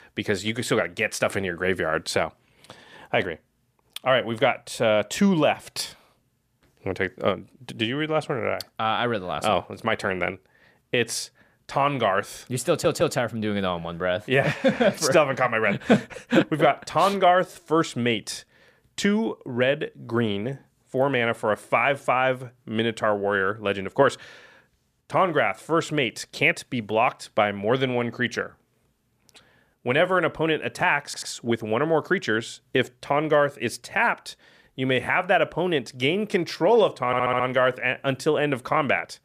Because you still got to get stuff in your graveyard. So I agree. All right, we've got uh, two left. I'm gonna take oh, Did you read the last one or did I? Uh, I read the last oh, one. Oh, it's my turn then. It's Tongarth. You still tired from doing it all in one breath? Yeah. still haven't caught my breath. We've got Tongarth, first mate. Two red, green, four mana for a 5 5 Minotaur Warrior Legend, of course tongarth first mate can't be blocked by more than one creature whenever an opponent attacks with one or more creatures if tongarth is tapped you may have that opponent gain control of tongarth a- until end of combat